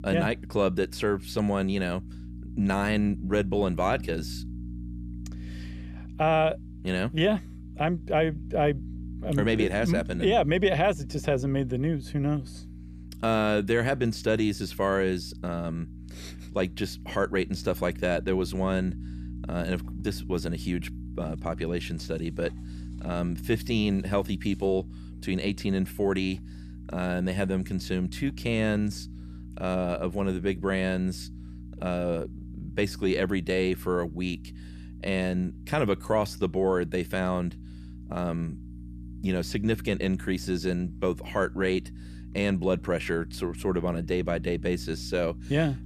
a yeah. nightclub that served someone. You know nine red bull and vodkas uh, you know yeah i'm I, I, i'm or maybe it has it, happened m- yeah maybe it has it just hasn't made the news who knows uh, there have been studies as far as um, like just heart rate and stuff like that there was one uh, and if, this wasn't a huge uh, population study but um, 15 healthy people between 18 and 40 uh, and they had them consume two cans uh, of one of the big brands uh, basically, every day for a week. And kind of across the board, they found, um, you know, significant increases in both heart rate and blood pressure so, sort of on a day by day basis. So, yeah,